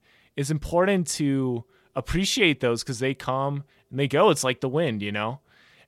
it's important to appreciate those because they come and they go, it's like the wind, you know.